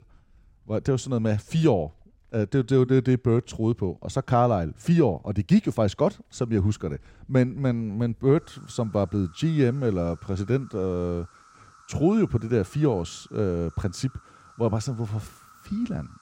Det var sådan noget med fire år. Det var det, det, det Bird troede på. Og så Carlisle. Fire år. Og det gik jo faktisk godt, som jeg husker det. Men, men, men Bird, som var blevet GM eller præsident, troede jo på det der fire års øh, princip. Hvor jeg bare sådan hvorfor filer? han?